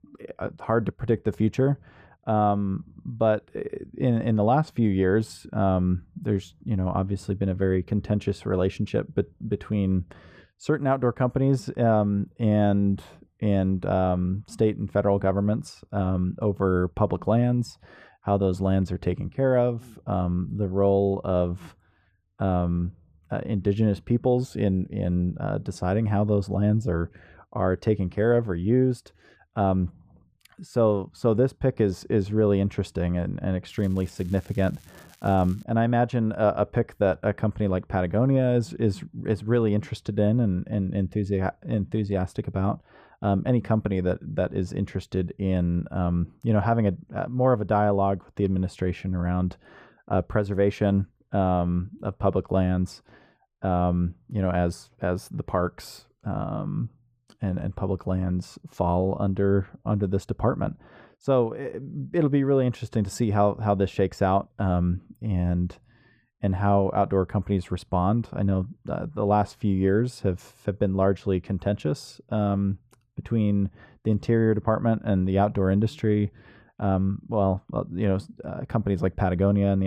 hard to predict the future um, but in, in the last few years um, there's you know obviously been a very contentious relationship be- between certain outdoor companies um, and and um, state and federal governments um, over public lands how those lands are taken care of um, the role of um uh, indigenous peoples in, in uh, deciding how those lands are, are taken care of or used. Um, so so this pick is is really interesting and, and extremely significant. Um, and I imagine a, a pick that a company like Patagonia is is is really interested in and, and entusi- enthusiastic about um, any company that that is interested in um, you know having a uh, more of a dialogue with the administration around uh, preservation, um, of public lands um, you know as as the parks um, and, and public lands fall under under this department. So it, it'll be really interesting to see how, how this shakes out um, and and how outdoor companies respond. I know the, the last few years have, have been largely contentious um, between the interior department and the outdoor industry. Um, well you know uh, companies like Patagonia and